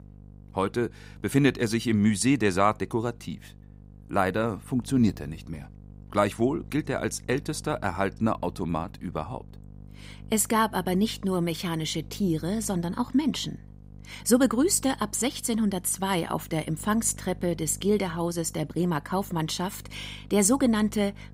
Heute befindet er sich im Musée des Arts dekorativ. Leider funktioniert er nicht mehr. Gleichwohl gilt er als ältester erhaltener Automat überhaupt. Es gab aber nicht nur mechanische Tiere, sondern auch Menschen. So begrüßte ab 1602 auf der Empfangstreppe des Gildehauses der Bremer Kaufmannschaft der sogenannte